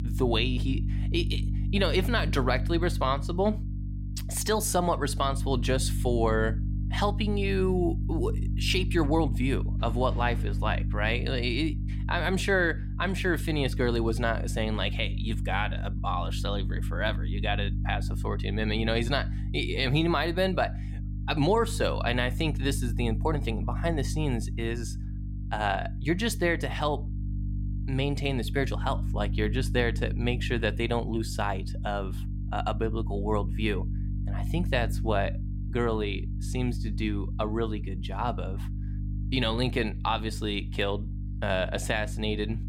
the way he, it, you know, if not directly responsible, still somewhat responsible just for helping you w- shape your worldview of what life is like, right? Like, it, I'm sure, I'm sure Phineas Gurley was not saying, like, hey, you've got to abolish slavery forever. You got to pass the 14th Amendment. You know, he's not, he, he might have been, but more so, and I think this is the important thing behind the scenes is uh you're just there to help. Maintain the spiritual health. Like you're just there to make sure that they don't lose sight of a a biblical worldview, and I think that's what Gurley seems to do a really good job of. You know, Lincoln obviously killed, uh, assassinated.